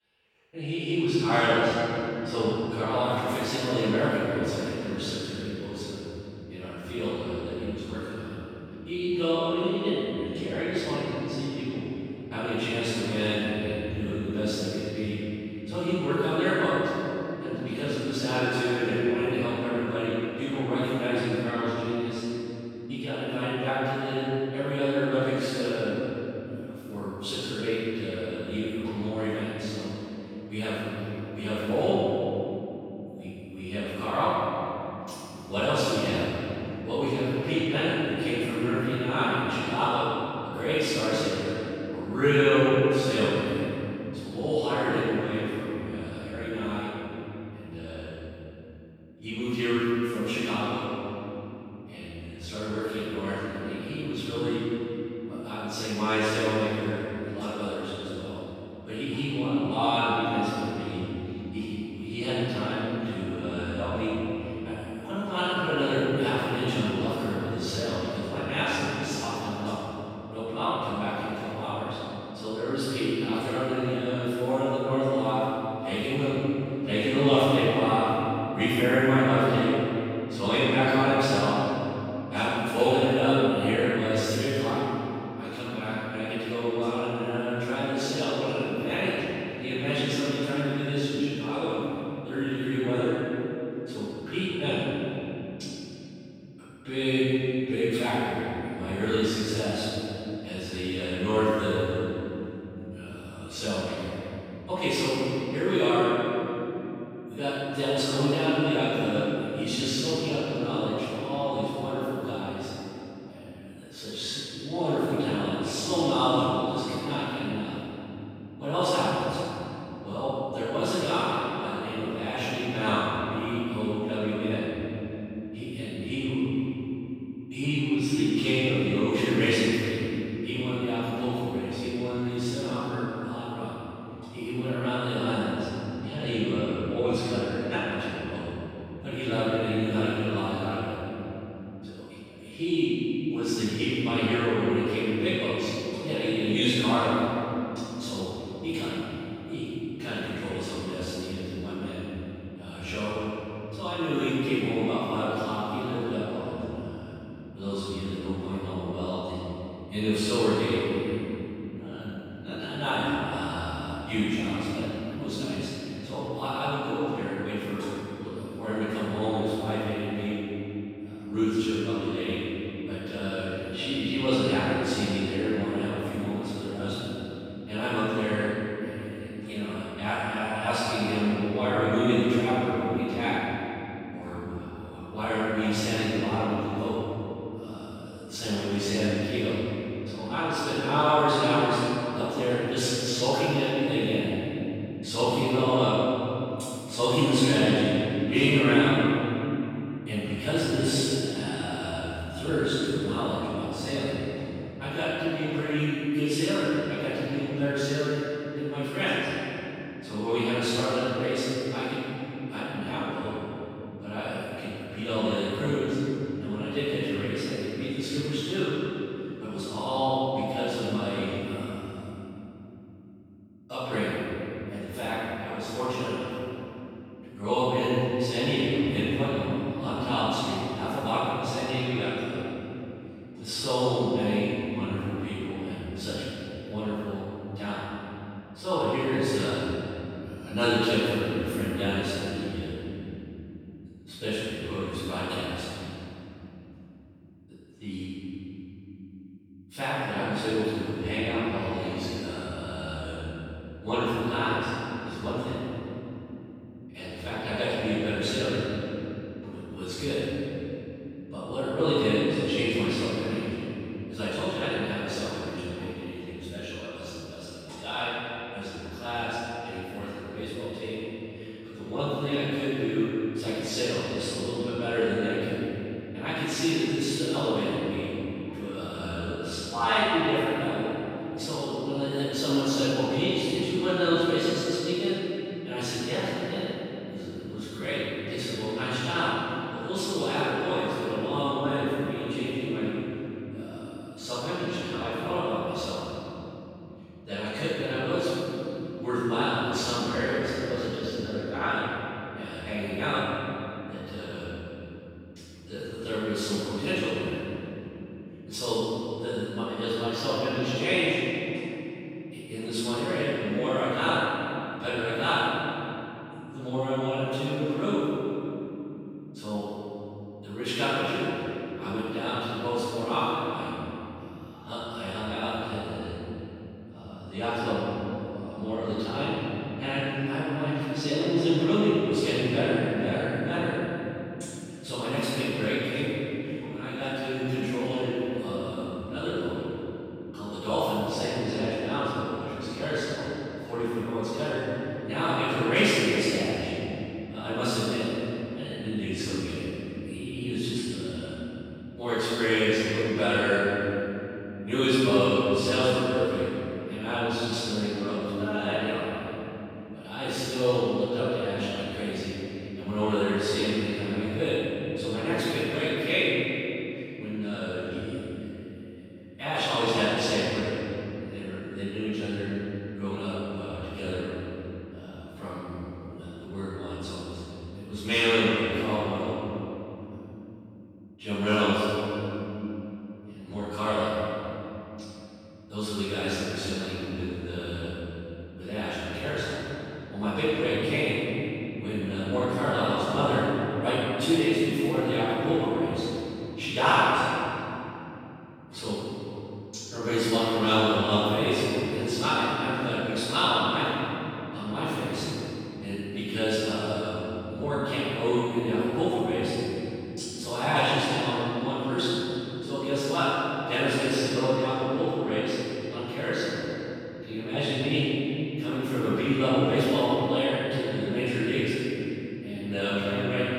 And he, he was tireless. So Carl, after fixing all the American boats, I think there were six or eight boats in, in our field uh, that he was working on, he'd go, he didn't care. He just wanted to see people having a chance to win and, and doing the best they could be. So he'd work on their boats. And because of this attitude and wanting to help everybody, people recognizing Carl's genius, he got invited back to the every other Olympics uh, for six or eight uh, e- more events. So we have, we have Lowell, we, we have Carl. What else do we have? Well, we have Pete Bennett, who came from Nurphy and I in Chicago, a great star sailor, a real sailmaker. So Lowell hired him away from uh, Harry Nye. And uh, he moved here from Chicago, and started working at North. And he, he was really, what I would say, my sailmaker. A lot of others as well. But he he won a lot of events for me. He he, he had the time to uh, help me. I, what about I put another half an inch on the left curve of the sail because my mast's a little soft down low. No problem. Come back in a couple hours. So there was Pete out there on the uh, floor of the North Loft taking the. Taking the left tape off, refaring my left tape, sewing it back on himself, have, folding it up, and here it was, three o'clock. I come back and I get to go out and uh, try this sale. What an advantage! Can you imagine somebody trying to do this in Chicago in thirty-degree weather? So, Pete Bennett, a big, big factor in my early success as a uh, North uh, uh, sailmaker. Okay, so here we are. We got Dennis going down to the yacht club. He's just soaking up the knowledge from all these wonderful guys. Uh, such wonderful talent, so knowledgeable. He just cannot get enough. What else happens? Well, there was a guy by the name of Ashley Bown, B O W N. He, and he, he was the king of the ocean racing fleet. He won the Acapulco race, he won the Sinhafer hot ROM, he, he went around the islands. He had a uh, Owens cutter, not much of a boat, but he loved it and he knew how to get a lot out of it. So he was the he, my hero when it came to big boats. He had a, a used car lot. So he kind, of, he kind of controlled his own destiny. It was a one man uh, show. And so I knew he came home about five o'clock. He lived up on, uh, for those of you that know Point Loma well, at the end of Silvergate. Uh, uh, not a uh, huge house, but it was nice. So I, I would go up there and wait for for him to come home. His wife hated me. Uh, Ruth, she was a lovely lady, but uh, she she wasn't happy to see me there. We wanted to have a few moments with her husband, and I'm up there, you know, a, a asking him, Well, why are we moving the traveler when we tack, or why aren't we sanding the bottom of the boat uh, the same way we sand the keel? So I would spend hours and hours up there just soaking again, soaking it all up, soaking the strategy, being around. and because of this uh, thirst for knowledge about sailing, i got to be a pretty good sailor. i got to be a better sailor than my friends. so when we had a starlit race, I, could, I didn't have a boat, but i could beat all the other crews. and when i did get to race, i could beat the skippers too. but it was all because of my uh, Upbringing and the fact that I was fortunate enough to grow up in San Diego, in Point Loma, on Talbot Street, half a block from the San Diego Yacht Club, with so many wonderful people and such wonderful talent. So here's uh, another tip from your friend Dennis at the uh, Specialty Produce broadcast. The fact that I was able to hang out with all these. uh, Wonderful guys was one thing. And the fact I got to be a better sailor w- was good. But what it really did is it changed my self image. As I told you, I didn't have a self image of being anything special. I wasn't the best looking guy, president of the class, hitting fourth in the baseball team. But the one thing I could do was I could sail just a little bit better than they could. And I could see that this elevated me to a slightly different level. And so when someone said, "Well, geez, did you win those races this weekend?" and I said, "Yes, I did. It was, it was great." And he said, "Well, nice job." Well, those little attaboys boys went a long way for me changing my uh, self-image and how I felt about myself. That I could, that I was worthwhile in some areas. I wasn't just another guy uh, hanging out. That uh, th- that there was some potential there. And so, the, the, my, as my self image changed in this one area, the more I got, the better I got, the more I wanted to improve. So, the rich got richer. I went down to the boats more often. I, uh, I hung out at uh, the Aklam more of the time. And I, I, my sailing was improving, it was getting better and better and better. So, my next big break came. When I got to control uh, another boat called the Dolphin, same as Ash Bounds' boat, which was Carousel, a 40-foot Owens cutter, and now I got to race against Ash. Well, I must admit, I didn't do so good. He, he was just the more experienced, a little better, knew his boat, his sails were perfect, and I was just learning the ropes. But I, I did all right. But I still looked up to Ash like crazy and went over there to see him anytime I could. So my next big break came. When uh, he, Ash always had the same crew. They, were, they knew each other growing up uh, together uh, from uh, the word one. So it was, it was Malin, Bud Caldwell, Jim Reynolds, and Mort Carlisle. Those were the guys that were sailing with, uh, with Ash on Carousel. Well, my big break came when uh, Mort Carlisle's mother, right two days before the Acapulco race, she dies, so everybody's walking around with a long face. But inside, I've got a big smile on my, on my face, because uh, Mort can't go in the Acapulco race, so Ash is down one person. So guess what? Dennis gets to go in the Acapulco race on carousel. Can you imagine me coming from a B-level baseball player to the major leagues, and uh, playing right